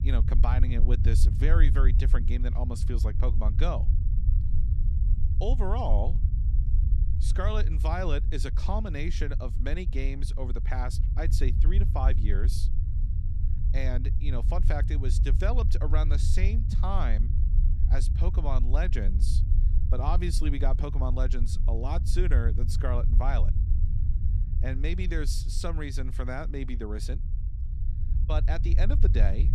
you know, combining it with this very, very different game that almost feels like Pokemon Go. Overall, Scarlet and Violet is a culmination of many games over the past, I'd say, three to five years. And, you know, fun fact it was developed around the same time as Pokemon Legends, but obviously we got Pokemon Legends a lot sooner than Scarlet and Violet. And maybe there's some reason for that, maybe there isn't. But at the end of the day,